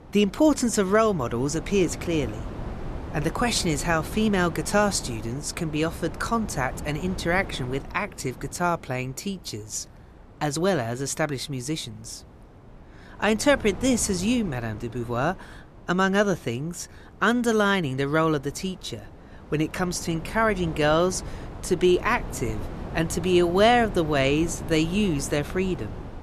The importance of role models appears clearly, and the question is how female guitar students can be offered contact and interaction with active guitar playing teachers, as well as established musicians. I interpret this as you, Madame de Beauvoir. Among other things, underlining the role of the teacher when it comes to encouraging girls to be active and to be aware of the ways they use their freedom.